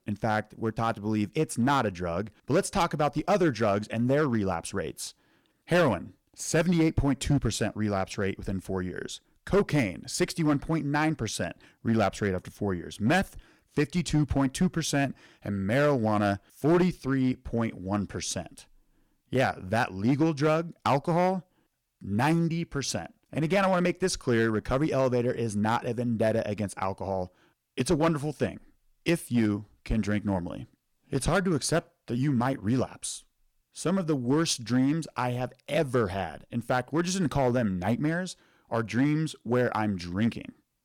In fact, we're taught to believe it's not a drug. But let's talk about the other drugs and their relapse rates. Heroin, 78.2% relapse rate within four years. Cocaine, 61.9% relapse rate after four years. Meth, 52.2%. And marijuana, 43.1%. Yeah, that legal drug, alcohol, 90%. And again, I want to make this clear: recovery elevator is not a vendetta against alcohol. It's a wonderful thing, if you can drink normally. It's hard to accept that you might relapse. Some of the worst dreams I have ever had in fact, we're just going to call them nightmares are dreams where I'm drinking.